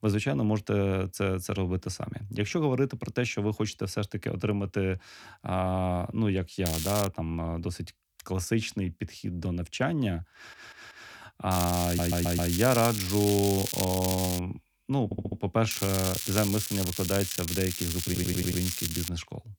Ви, звичайно, можете це, це робити самі. Якщо говорити про те, що ви хочете все ж таки отримати, ну, як я, да, там досить класичний підхід до навчання. Я раджу: ну, по перше, дизайн мислення викладається в деяких з українських бізнес-школ.